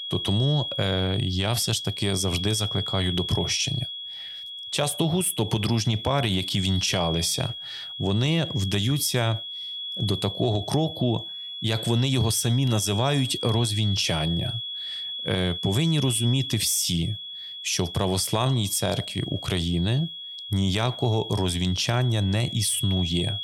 то тому я все ж таки завжди закликаю до прощення. Часто густо подружні пари, які вінчалися, вони вдаються до такого кроку, як вони його самі називають розвінчання. Повинні розуміти всі, що в православній церкві України ніякого розвінчання не існує.